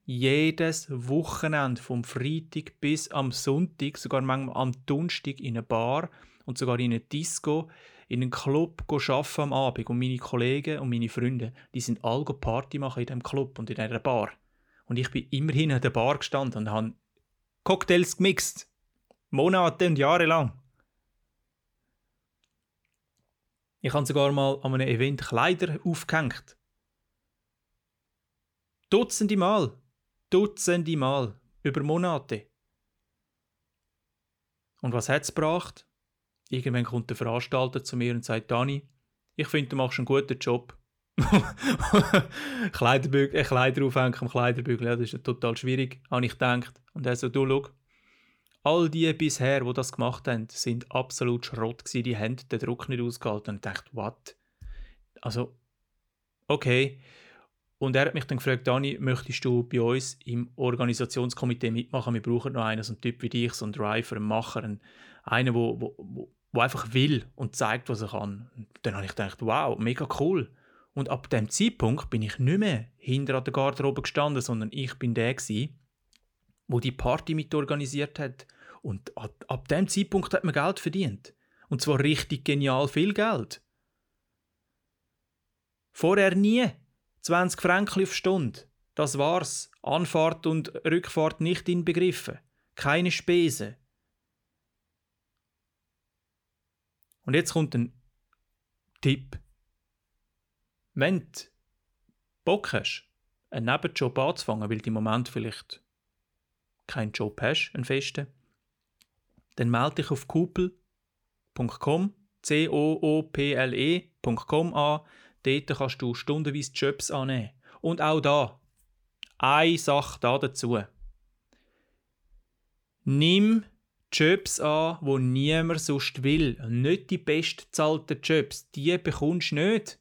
jedes Wochenende vom Freitag bis am Sonntag, sogar manchmal am Donnerstag in eine Bar und sogar in eine Disco in einem Club arbeiten am Abend arbeiten. und meine Kollegen und meine Freunde die sind alle Party machen in diesem Club und in einer Bar. Und ich bin immerhin an der Bar gestanden und habe Cocktails gemixt. Monate und Jahre lang. Ich habe sogar mal an einem Event Kleider aufgehängt. Dutzende Mal. Dutzende Mal. Über Monate. Und was hat es gebracht? Irgendwann kommt der Veranstalter zu mir und sagt, Dani, ich finde, du machst einen guten Job. Kleider äh, aufhängen, am Kleiderbügel. Ja, das ist ja total schwierig, habe ich denkt Und er so, also, du, schau, all die bisher, die das gemacht haben, sind absolut Schrott gewesen, die haben den Druck nicht ausgehalten. Und ich was? Also, okay. Und er hat mich dann gefragt, Dani, möchtest du bei uns im Organisationskomitee mitmachen? Wir brauchen noch einen, so einen Typ wie dich, so einen Driver, einen Macher, einen, der wo einfach will und zeigt, was er kann. Und dann habe ich gedacht, wow, mega cool. Und ab dem Zeitpunkt bin ich nicht mehr hinter der Garderobe gestanden, sondern ich bin der der wo die Party mit organisiert hat. Und ab, ab dem Zeitpunkt hat man Geld verdient. Und zwar richtig genial, viel Geld. Vorher nie. 20 Franken die Stunde. Das wars. Anfahrt und Rückfahrt nicht inbegriffen. Keine Spesen. Und jetzt kommt ein Tipp. Wenn du Bock hast, einen Nebenjob anzufangen, weil du im Moment vielleicht keinen Job hast, einen festen, dann melde dich auf kupel.com, coople.com c o p an. Dort kannst du stundenweise Jobs annehmen. Und auch da eine Sache da dazu. Nimm Jobs an, wo niemand sonst will. Nicht die best Jobs, die bekommst du nicht.